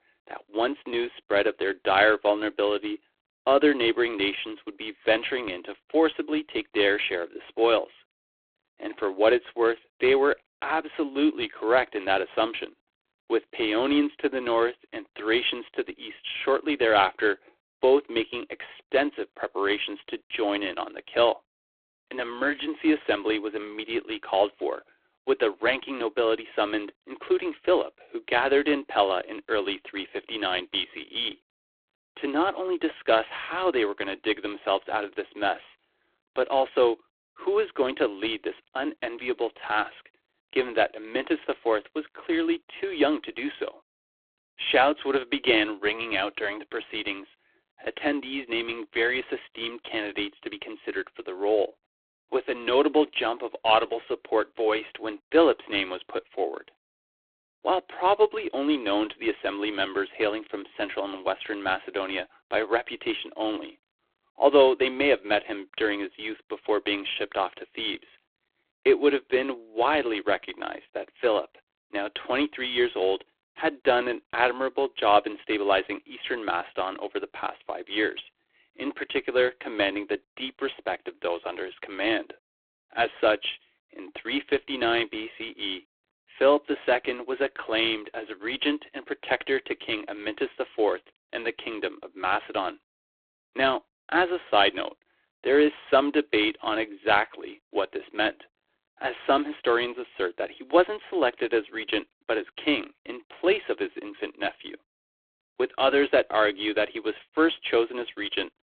That once news spread of their dire vulnerability, other neighboring nations would be venturing in to forcibly take their share of the spoils. And for what it's worth, they were absolutely correct in that assumption, with Paeonians to the north and Thracians to the east shortly thereafter, both making extensive preparations to join in on the kill. An emergency assembly was immediately called for. With the ranking nobility summoned, including Philip, who gathered in Pella in early 359 BCE, to not only discuss how they were going to dig themselves out of this mess, but also who was going to lead this unenviable task, given that Amentus IV was clearly too young to do so. Shouts would have began ringing out during the proceedings, attendees naming various esteemed candidates to be considered for the role. With a notable jump of audible support voiced when Philip's name was put forward. While probably only known to the assembly members hailing from central and western Macedonia by reputation only, although they may have met him during his youth before being shipped off to Thebes, it would have been widely recognized that Philip, now 23 years old, had done an admirable job in stabilizing eastern Macedon over the past five years. In particular, commanding the deep respect of those under his command. As such, in 359 BCE, Philip II was acclaimed as regent and protector to King Amyntas IV and the Kingdom of Macedon. Now, as a side note, there is some debate on exactly what this meant, as some historians assert that he wasn't selected as regent but as king in place of his infant nephew, with others that argue that he was first chosen as regent.